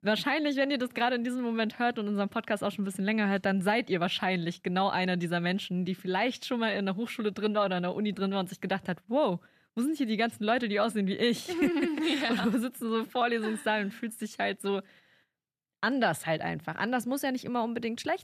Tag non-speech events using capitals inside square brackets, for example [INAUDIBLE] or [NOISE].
Wahrscheinlich, wenn ihr das gerade in diesem Moment hört und unseren Podcast auch schon ein bisschen länger hört, dann seid ihr wahrscheinlich genau einer dieser Menschen, die vielleicht schon mal in der Hochschule drin war oder in der Uni drin war und sich gedacht hat, wow, wo sind hier die ganzen Leute, die aussehen wie ich? wir [LAUGHS] ja. sitzen so einem Vorlesungssaal und fühlst dich halt so anders halt einfach. Anders muss ja nicht immer unbedingt